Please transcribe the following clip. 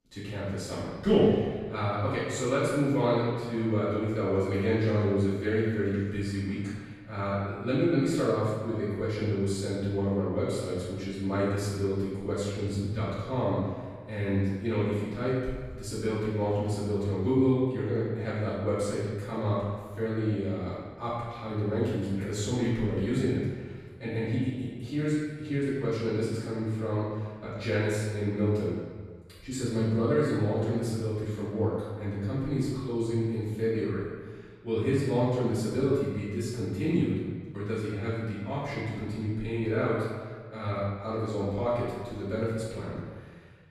to camp this summer. Cool. Uh, okay, so let's move on to uh, the week that was. And again, John, it was a very very busy week. Uh, let me let me start off with a question that was sent to one of our websites, which is MyDisabilityQuestions.com, mm-hmm. and you know if you type Disability, long-term disability on Google. You're going to have that website come up fairly uh, up high in the rankings because yeah. so many people are using it. And and he, he, he, here's here's the question. And this is coming from uh, Janice in Milton. She says, "My brother is in long-term disability from work, and the company is closing in February. Will his long-term disability be discontinued, or does he have the option to continue paying it out uh, out of his own pocket to the benefits plan?"